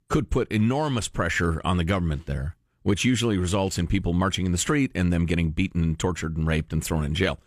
could put enormous pressure on the government there, which usually results in people marching in the street and them getting beaten and tortured and raped and thrown in jail.